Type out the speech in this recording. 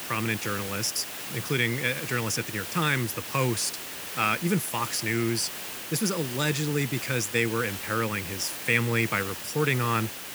prominent journalists, including journalists at The New York Times, The Post, uh, even Fox News. This was allegedly because they were imperiling his family by reporting on,